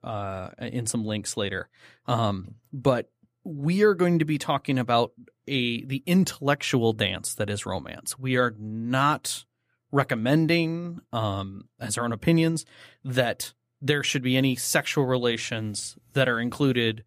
uh, in some links later. Um, but we are going to be talking about a the intellectual dance that is romance. We are not recommending um, as our own opinions that – there should be any sexual relations that are included,